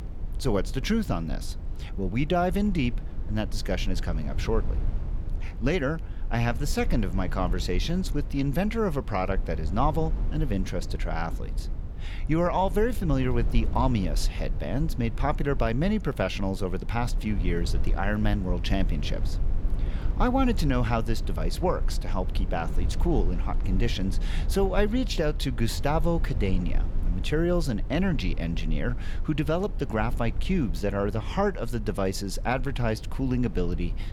So, what's the truth on this? Well, we dive in deep, and that discussion is coming up shortly. Later, I have the second of my conversations with the inventor of a product that is novel and of interest to triathletes. You are all very familiar with the Amias headbands made popular by many professionals over the past few years at the Ironman World Championships. I wanted to know how this device works to help keep athletes cool in hot conditions, so I reached out to Gustavo Cadenia, a materials and energy engineer who developed the graphite cubes that are the heart of the device's advertised cooling ability